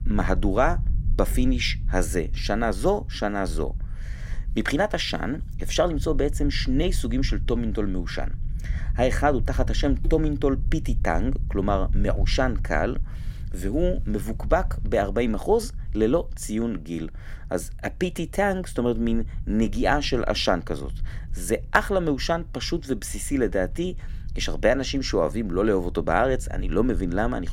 מהדורה בפיניש הזה. שנה זו, שנה זו. מבחינת עשן, אפשר למצוא בעצם שני סוגים של טומינטול מעושן. האחד הוא תחת השם טומינטול פיטי טאנג, כלומר מעושן קל, והוא מבוקבק ב-40% ללא ציון גיל. אז הפיטי טאנג, זאת אומרת מין נגיעה של עשן כזאת. זה אחלה, מעושן, פשוט ובסיסי לדעתי. יש הרבה אנשים שאוהבים לא לאהוב אותו בארץ, אני לא מבין למה, אני